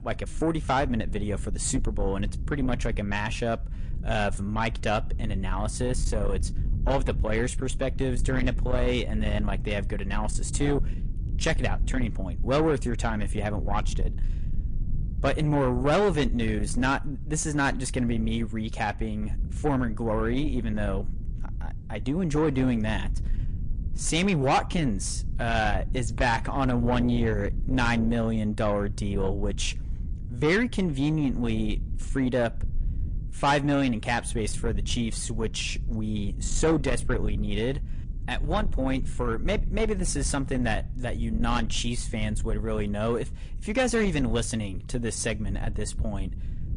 like a 45 minute video for the Super Bowl and it's pretty much like a mashup of mic'd up and analysis so it's all of the players perspectives during a play and then like they have good analysis too check it out turning point well worth your time if you haven't watched it but in more relevant news not this is not just going to be me recapping former glory even though I, I do enjoy doing that Sammy Watkins uh, is back on a 1-year $9 million deal which very conveniently freed up 5 million in cap space for the Chiefs which we so desperately needed at one point for maybe maybe this is something that, that you non-Chiefs fans would really know if if you guys are even listening to this segment at this point